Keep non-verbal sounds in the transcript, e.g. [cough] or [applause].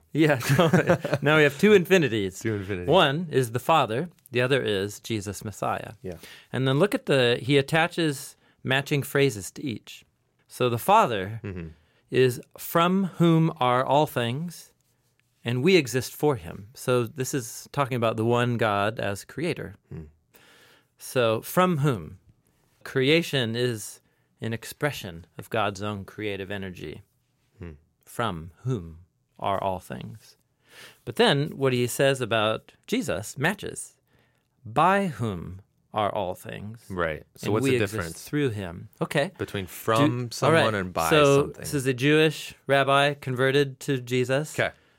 Yeah. So [laughs] now we have two infinities. Two infinities. One is the Father. The other is Jesus Messiah. Yeah. And then look at the, he attaches matching phrases to each. So the Father mm-hmm. is from whom are all things, and we exist for him. So this is talking about the one God as creator. Mm. So from whom? Creation is an expression of God's own creative energy. Hmm. From whom are all things. But then what he says about Jesus matches. By whom are all things. Right. So and what's we the difference? Exist through him. Okay. Between from Do, someone right. and by so something. This is a Jewish rabbi converted to Jesus. Okay.